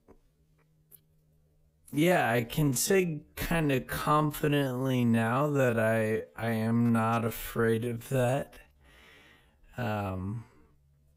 yeah, I can say kind of confidently now that I, I am not afraid of that. Um,